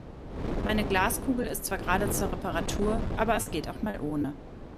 Meine Glaskugel ist zwar gerade zur Reparatur, aber es geht auch mal ohne.